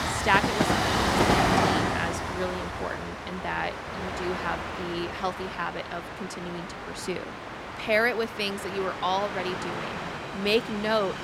stack it with something else that you deem as really important and that you do have the healthy habit of continuing to pursue. Pair it with things that you are already doing. Make note